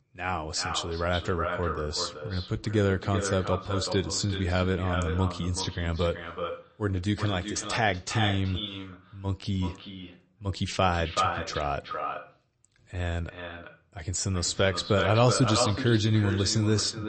now, essentially, right after I record this. We're going to put together a concept. I'll post it as soon as we have it on the monkey Instagram, but we're going to do kind of like this tag team, monkey, monkey fied turkey trot. And I can send those specs, but I'd also just encourage anyone listening to this,